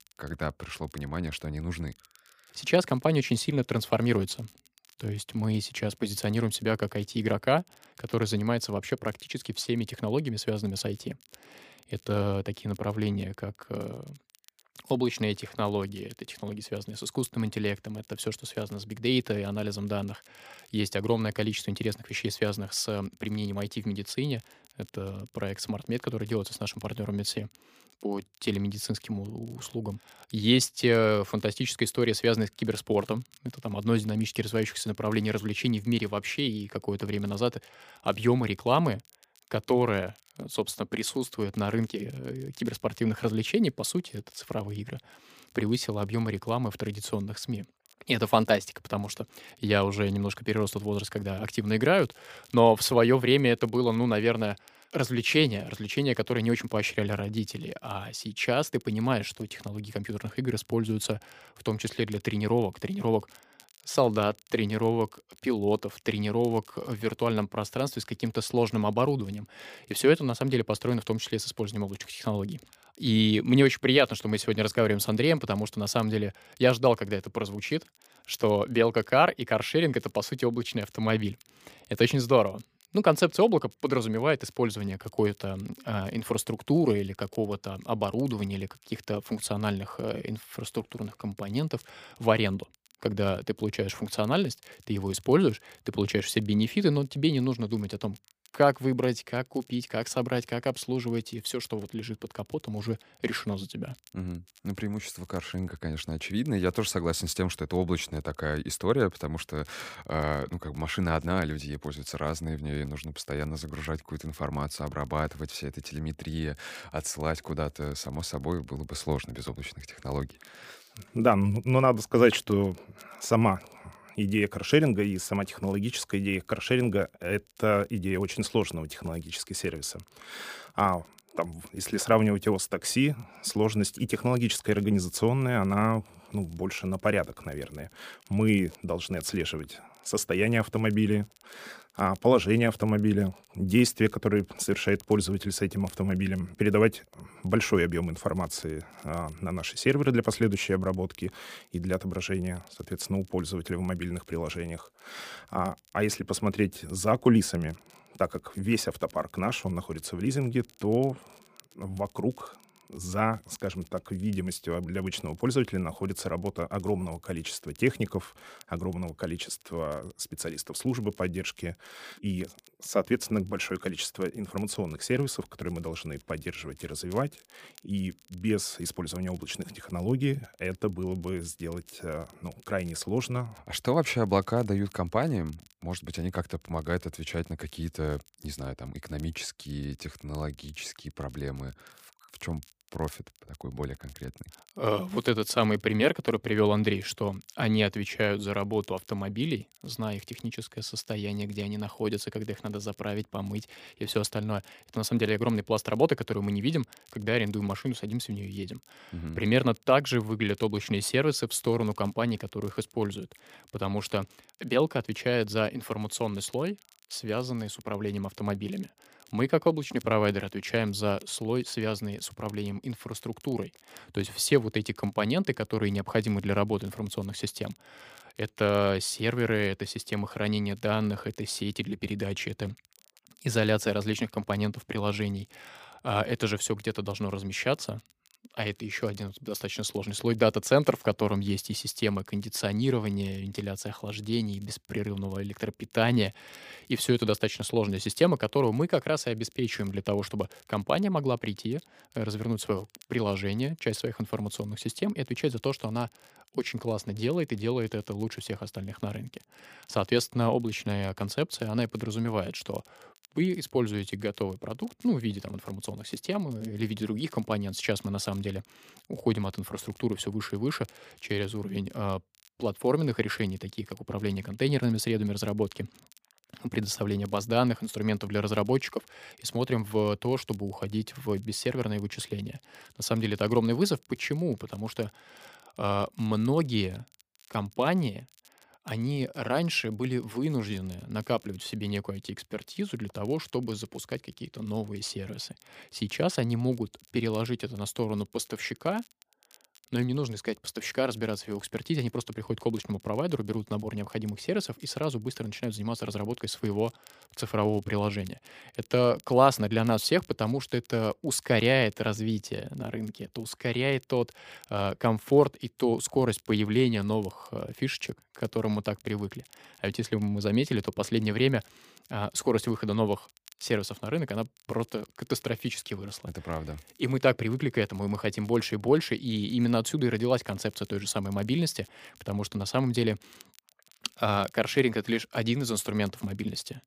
когда пришло понимание, что они нужны. Сейчас компания очень сильно трансформируется. То есть мы сейчас позиционируем себя как IT-игрока, который занимается вообще практически всеми технологиями, связанными с IT. Это такие направления, как облачные технологии, это технологии, связанные с искусственным интеллектом, это все, что связано с бигдейта и анализом данных. Есть огромное количество интересных вещей, связанных с применением IT в медицине. Это проект SmartMed, который делается с нашим партнером МЕДСИ по телемедицинским услугам. Есть фантастическая история, связанная с киберспортом. Это там одно из динамически развивающихся направлений развлечений в мире вообще. И какое-то время назад объемы рекламы, которая собственно, присутствует на рынке киберспортивных развлечений, по сути, это цифровые игры, превысило объемы рекламы в традиционных СМИ. И это фантастика, потому что я уже немножко перерос тот возраст, когда активно играют, но в свое время это было, ну, наверное, развлечение. Развлечение, которое не очень поощряли родители. А сейчас ты понимаешь, что технологии компьютерных игр используются в том числе для тренировок. Тренировок Солдат, тренировок, пилотов, тренировок в виртуальном пространстве с каким-то сложным оборудованием. И все это на самом деле построено в том числе с использованием облачных технологий. И мне очень приятно, что мы сегодня разговариваем с Андреем, потому что на самом деле я ждал, когда это прозвучит: что белка-кар и каршеринг это, по сути, облачный автомобиль это очень здорово. Ну, концепция облака подразумевает использование какой-то э, инфраструктуры или какого-то оборудования, или каких-то функциональных э, инфраструктурных компонентов в аренду когда ты получаешь функциональность, ты его используешь, ты получаешь все бенефиты, но тебе не нужно думать о том, как выбрать, как купить, как собрать, как обслуживать, и все, что вот лежит под капотом, уже решено за тебя. Угу. Ну, преимущество коршинка, конечно, очевидно. Я тоже согласен с тем, что это облачная такая история, потому что, э, ну, как бы машина одна, а люди ей пользуются разные, в ней нужно постоянно загружать какую-то информацию, обрабатывать все это, телеметрия, отсылать куда-то. Само собой, было бы сложно без облачных технологий. Да, но, но надо сказать, что сама идея каршеринга и сама технологическая идея каршеринга – это идея очень сложного технологического сервиса. А там, если сравнивать его с такси, сложность и технологическая, и организационная, она ну, больше на порядок, наверное. Мы должны отслеживать состояние автомобиля. А положение автомобиля, действия, которые совершает пользователь с этим автомобилем, передавать большой объем информации а, на наши серверы для последующей обработки и для отображения, соответственно, у пользователя в мобильных приложениях. А, а если посмотреть за кулисами, так как весь автопарк наш, он находится в лизинге, то вокруг за, скажем так, видимостью для обычного пользователя находится работа огромного количества техников, огромного количества специалистов службы поддержки и, соответственно, большое количество информационных сервисов, которые мы должны поддерживать и развивать. И без использования облачных технологий это было бы сделать ну, крайне сложно. А что вообще облака дают компаниям? Может быть, они как-то помогают отвечать на какие-то, не знаю, там, экономические, технологические проблемы? В чем? Профит такой более конкретный. Uh, вот этот самый пример, который привел Андрей: что они отвечают за работу автомобилей, зная их техническое состояние, где они находятся, когда их надо заправить, помыть и все остальное, это на самом деле огромный пласт работы, которую мы не видим, когда я арендуем машину, садимся в нее и едем. Uh-huh. Примерно так же выглядят облачные сервисы в сторону компаний, которые их используют. Потому что белка отвечает за информационный слой, связанный с управлением автомобилями. Мы как облачный провайдер отвечаем за слой, связанный с управлением инфраструктурой. То есть все вот эти компоненты, которые необходимы для работы информационных систем, это серверы, это система хранения данных, это сети для передачи, это изоляция различных компонентов приложений, это же все где-то должно размещаться а это еще один достаточно сложный слой, дата-центр, в котором есть и системы кондиционирования, вентиляции охлаждения, и беспрерывного электропитания. И все это достаточно сложная система, которую мы как раз и обеспечиваем для того, чтобы компания могла прийти, развернуть свое приложение, часть своих информационных систем, и отвечать за то, что она очень классно делает и делает это лучше всех остальных на рынке. Соответственно, облачная концепция, она и подразумевает, что вы используете готовый продукт ну, в виде там, информационных систем или в виде других компонентов. Сейчас мы на самом деле уходим от инфраструктуры все выше и выше, через уровень э, платформенных решений, такие как управление контейнерными средами разработки, предоставление баз данных, инструментов для разработчиков, и смотрим в то, чтобы уходить в бессерверные вычисления. На самом деле это огромный вызов. Почему? Потому что э, многие компании они раньше были вынуждены накапливать в себе некую IT-экспертизу для того, чтобы запускать какие-то новые сервисы. Сейчас они могут переложить это на сторону поставщика, но им не нужно искать поставщика, разбираться в его экспертизе. Они просто приходят к облачному провайдеру, берут набор необходимых сервисов и сразу быстро начинают заниматься разработкой своего цифрового приложения. Это классно для нас всех, потому что это ускоряет развитие на рынке, это ускоряет тот э, комфорт и то скорость появления новых э, фишечек, к которым мы так привыкли. А ведь, если мы заметили, то в последнее время э, скорость выхода новых сервисов на рынок она просто катастрофически выросла это правда и мы так привыкли к этому и мы хотим больше и больше и именно отсюда и родилась концепция той же самой мобильности потому что на самом деле каршеринг uh, это лишь один из инструментов мобильности